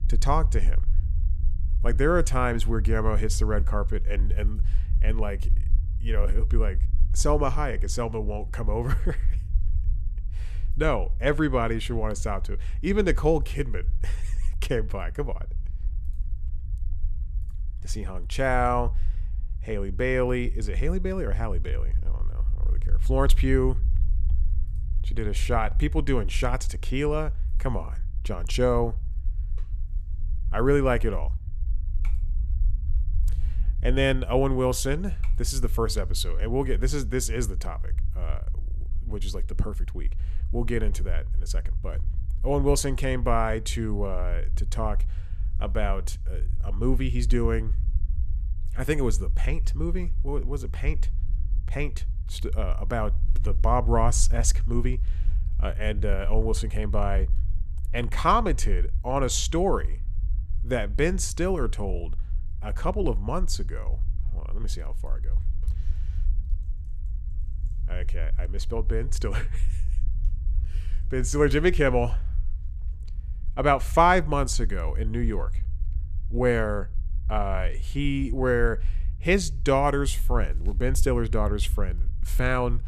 To talk to him, like there are times where Guillermo hits the red carpet, and and and like, you know, he'll be like Selma Hayek, and Selma won't come over. no, everybody should want to stop to even Nicole Kidman came by. Come on, See Hong Chow, Haley Bailey—is it Haley Bailey or Halle Bailey? I don't know. I don't really care. Florence Pugh, she did a shot. People doing shots, tequila. Come on, John Cho. I really like it all, and then Owen Wilson. This is the first episode, and we'll get this is this is the topic, uh, which is like the perfect week. We'll get into that in a second. But Owen Wilson came by to uh, to talk about a, a movie he's doing. I think it was the Paint movie. What was it? Paint, Paint st- uh, about the Bob Ross esque movie, uh, and uh, Owen Wilson came by and commented on a story. That Ben Stiller told a couple of months ago. Hold on, let me see how far I go. Okay, I misspelled Ben Stiller. ben Stiller, Jimmy Kimmel, about five months ago in New York, where uh, he, where his daughter's friend, where Ben Stiller's daughter's friend, found